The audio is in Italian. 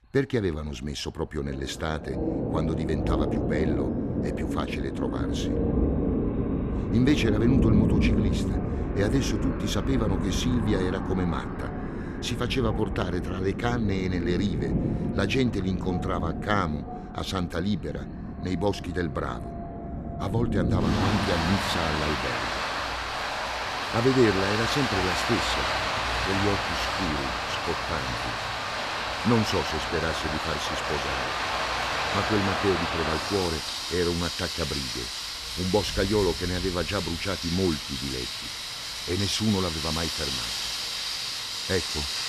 perché avevano smesso proprio nell'estate, quando diventava più bello e più facile trovarsi? Invece era venuto il motociclista e adesso tutti sapevano che Silvia era come matta, si faceva portare tra le canne e nelle rive, la gente li incontrava a Camo, a Santa Libera, nei boschi del Bravo. A volte andavano anche a Nizza all'albergo. A vederla era sempre la stessa, quegli occhi scuri, scottanti. Non so se sperasse di farsi sposare, ma quel Matteo di Crevalcuore era un attaccabrighe, un boscaiolo che ne aveva già bruciati molti diletti, e nessuno l'aveva mai fermato. Ecco,